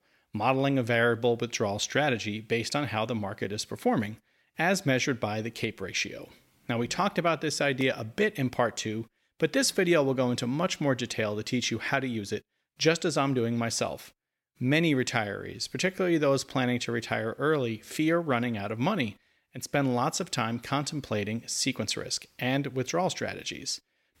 modeling a variable withdrawal strategy based on how the market is performing, as measured by the CAPE ratio. Now, we talked about this idea a bit in part two, but this video will go into much more detail to teach you how to use it, just as I'm doing myself. Many retirees, particularly those planning to retire early, fear running out of money and spend lots of time contemplating sequence risk and withdrawal strategies.